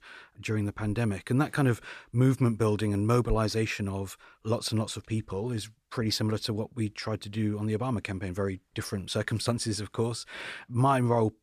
during the pandemic and that kind of movement building and mobilization of lots and lots of people is pretty similar to what we tried to do on the obama campaign very different circumstances of course my role